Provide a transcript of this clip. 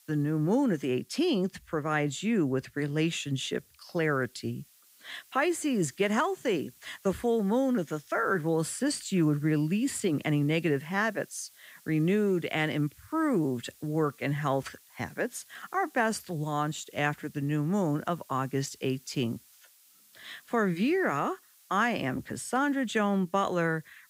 The new moon of the 18th provides you with relationship clarity. Pisces, get healthy. The full moon of the third will assist you in releasing any negative habits. Renewed and improved work and health habits are best launched after the new moon of August 18th. For Vera, I am Cassandra Joan Butler,